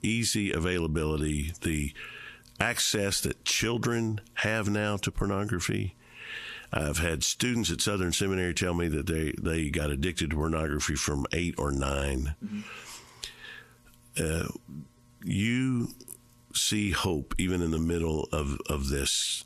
easy availability, the access that children have now to pornography. i've had students at southern seminary tell me that they, they got addicted to pornography from eight or nine. Mm-hmm. Uh, you see hope even in the middle of, of this.